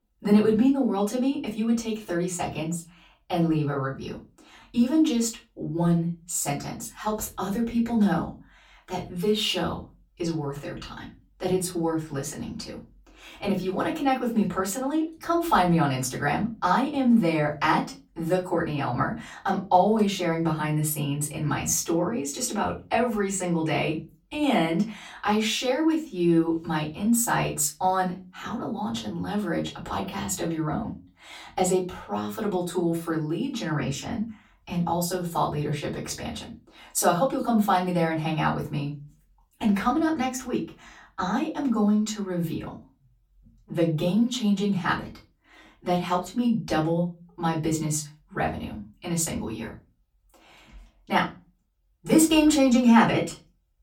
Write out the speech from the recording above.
then it would mean the world to me if you would take 30 seconds and leave a review. Even just one sentence helps other people know that this show is worth their time, that it's worth listening to. And if you want to connect with me personally, come find me on Instagram. I am there at the Courtney Elmer. I'm always sharing behind the scenes in my stories just about every single day, and I share with you my insights on how to launch and leverage a podcast of your own as a profitable tool for lead generation and also thought leadership expansion. So I hope you'll come find me there and hang out with me. And coming up next week, I am going to reveal the game changing habit that helped me double my business revenue in a single year. Now, this game changing habit